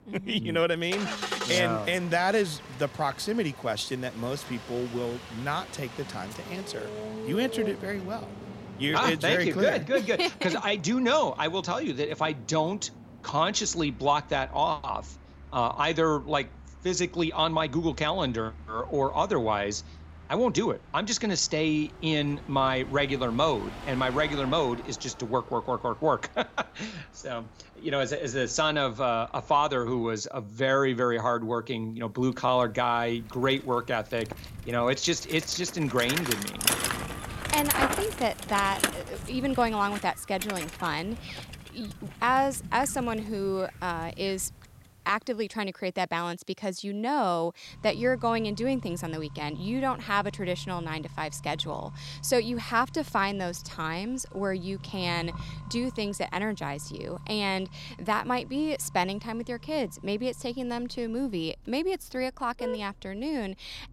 Mm-hmm. you know what i mean yeah. and and that is the proximity question that most people will not take the time to answer you answered it very well mm-hmm. You're, ah, it's thank very you clear. good good good because i do know i will tell you that if i don't consciously block that off uh, either like physically on my google calendar or otherwise I won't do it. I'm just going to stay in my regular mode. And my regular mode is just to work, work, work, work, work. so, you know, as a, as a son of uh, a father who was a very, very hardworking, you know, blue collar guy, great work ethic, you know, it's just, it's just ingrained in me. And I think that that uh, even going along with that scheduling fun, as, as someone who uh, is, uh, Actively trying to create that balance because you know that you're going and doing things on the weekend. You don't have a traditional nine to five schedule. So you have to find those times where you can do things that energize you. And that might be spending time with your kids. Maybe it's taking them to a movie. Maybe it's three o'clock in the afternoon.